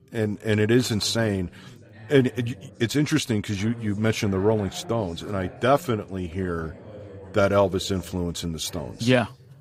and and it is insane and it's interesting because you you mentioned the rolling stones and i definitely hear that Elvis influence in the Stones. Yeah,